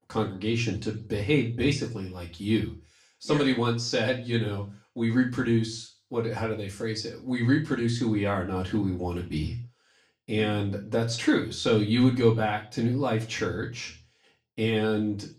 congregation to behave basically like you somebody yeah. once said you know we reproduce what how do they phrase it we reproduce who we are not who we want to be and that's true so you would go back to new life church and